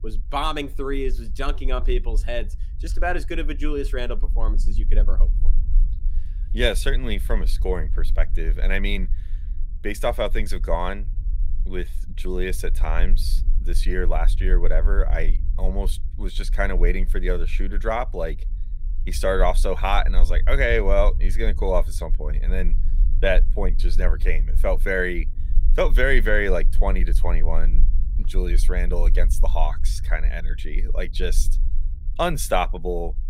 was bombing threes, was dunking on people's heads. Just about as good of a Julius Randle performance as you could ever hope for. Yeah, certainly from a scoring perspective. And I mean, based off how things have gone with Julius at times this year, last year, whatever, I almost was just kind of waiting for the other shoe to drop. Like, he started off so hot and I was like, okay, well he's going to cool off at some point. And then that point just never came. It felt very, felt very, very like 20 to 21 Julius Randle against the Hawks kind of energy, like just unstoppable. Well,